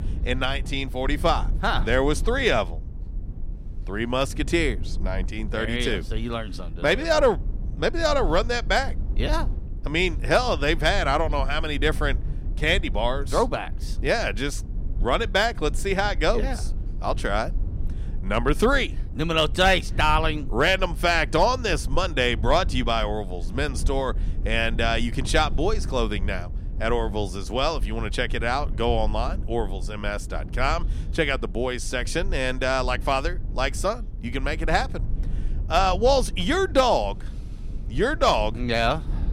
in 1945. Huh? There was three of them. Three Musketeers. 1932. So you learned something. Today, Maybe they yeah, a Maybe they ought to run that back. Yeah. I mean, hell, they've had I don't know how many different candy bars. Throwbacks. Yeah, just run it back. Let's see how it goes. Yeah. I'll try it. Number three. Numero taste, darling. Random fact on this Monday brought to you by Orville's Men's Store. And uh, you can shop boys' clothing now at Orville's as well. If you want to check it out, go online, orvillesms.com. Check out the boys' section. And uh, like father, like son, you can make it happen. Uh, Walls, your dog... Your dog yeah.